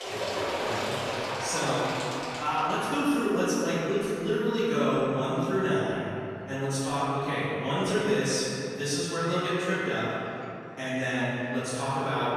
You know. So uh let's go through let's like let's literally go one through nine and let's talk okay ones are this this is where they'll get tripped up and then let's talk about